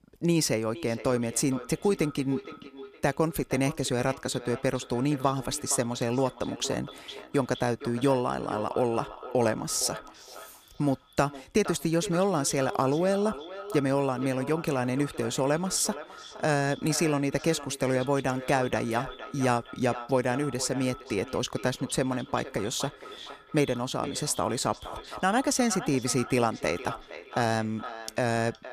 niin se ei oikein toimi. Siinä, se kuitenkin, tämä konfliktin ehkäisy- ja ratkaisutyö perustuu niin vahvasti sellaiseen luottamukseen, jonka täytyy jollain lailla olla olemassa. Mutta tietysti jos me ollaan siellä alueella ja me ollaan, meillä on jonkinlainen yhteys olemassa, ää, niin silloin niitä keskusteluja voidaan käydä ja ja, ja voidaan yhdessä miettiä, että olisiko tässä nyt semmoinen paikka, jossa meidän osaamisesta oli apua. Nämä on aika sensitiivisiä tilanteita Öm, ö,